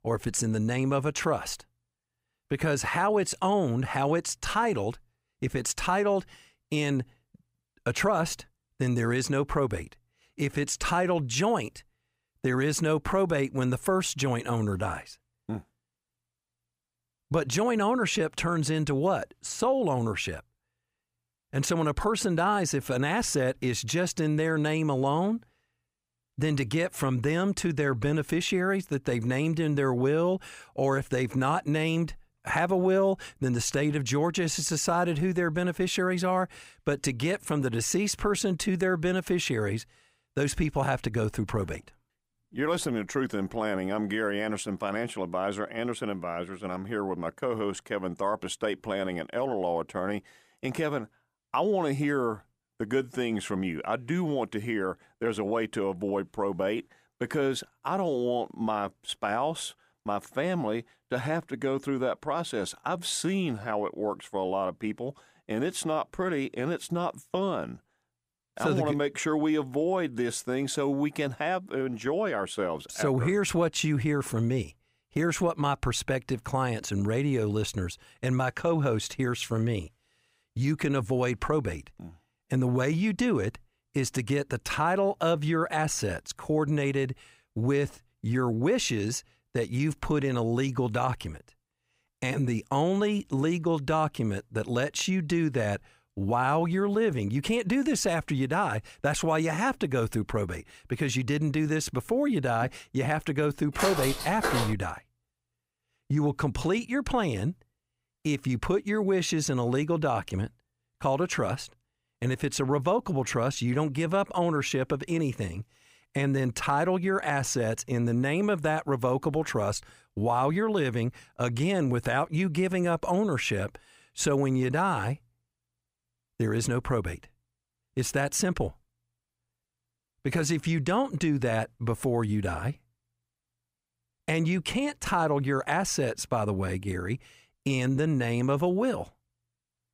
or if it's in the name of a trust. Because how it's owned, how it's titled, if it's titled in a trust, then there is no probate. If it's titled joint, there is no probate when the first joint owner dies but joint ownership turns into what sole ownership and so when a person dies if an asset is just in their name alone then to get from them to their beneficiaries that they've named in their will or if they've not named have a will then the state of georgia has decided who their beneficiaries are but to get from the deceased person to their beneficiaries those people have to go through probate you're listening to Truth in Planning. I'm Gary Anderson, financial advisor, Anderson Advisors, and I'm here with my co host, Kevin Tharp, estate planning and elder law attorney. And Kevin, I want to hear the good things from you. I do want to hear there's a way to avoid probate because I don't want my spouse, my family to have to go through that process. I've seen how it works for a lot of people, and it's not pretty and it's not fun. So i want the, to make sure we avoid this thing so we can have enjoy ourselves so after. here's what you hear from me here's what my prospective clients and radio listeners and my co-host hears from me you can avoid probate mm. and the way you do it is to get the title of your assets coordinated with your wishes that you've put in a legal document and mm-hmm. the only legal document that lets you do that. While you're living, you can't do this after you die. That's why you have to go through probate because you didn't do this before you die. You have to go through probate after you die. You will complete your plan if you put your wishes in a legal document called a trust. And if it's a revocable trust, you don't give up ownership of anything and then title your assets in the name of that revocable trust while you're living, again, without you giving up ownership. So when you die, there is no probate. it's that simple. because if you don't do that before you die, and you can't title your assets, by the way, gary, in the name of a will,